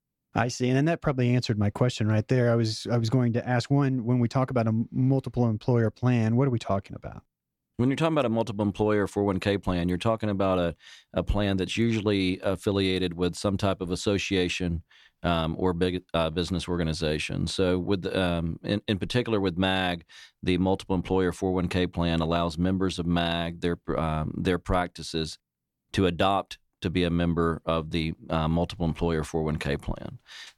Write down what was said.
I see, and that probably answered my question right there. I was, I was going to ask one: when we talk about a multiple employer plan, what are we talking about? When you're talking about a multiple employer 401k plan, you're talking about a a plan that's usually affiliated with some type of association. Um, or big uh, business organizations. So, with, um, in, in particular with MAG, the Multiple Employer 401k plan allows members of MAG their, um, their practices to adopt to be a member of the uh, Multiple Employer 401k plan.